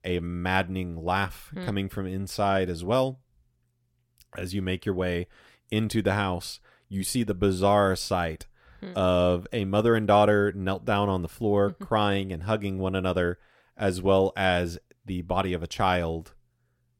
a maddening laugh mm-hmm. coming from inside as well. As you make your way into the house, you see the bizarre sight mm-hmm. of a mother and daughter knelt down on the floor, mm-hmm. crying and hugging one another, as well as the body of a child